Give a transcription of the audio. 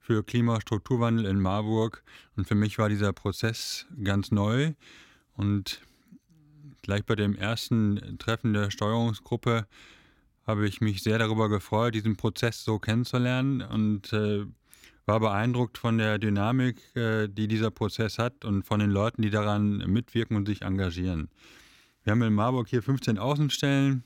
für Klimastrukturwandel in Marburg und für mich war dieser Prozess ganz neu und gleich bei dem ersten Treffen der Steuerungsgruppe habe ich mich sehr darüber gefreut, diesen Prozess so kennenzulernen und äh, war beeindruckt von der Dynamik, die dieser Prozess hat und von den Leuten, die daran mitwirken und sich engagieren. Wir haben in Marburg hier 15 Außenstellen,